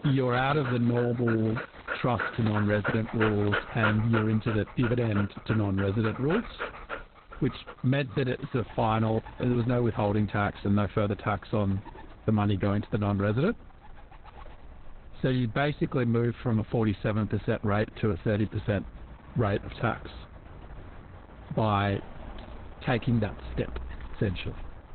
you're out of the normal trust to non-resident rules and you're into the dividend to non-resident rules, which meant that it was a final, there was no withholding tax and no further tax on the money going to the non-resident. So you basically move from a 47% rate to a 30% rate of tax by taking that step essentially.